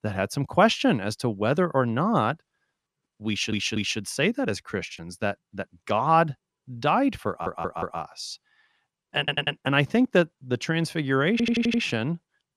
that had some question as to whether or not we should say that as christians that that God died for us and and i think that the Transfiguration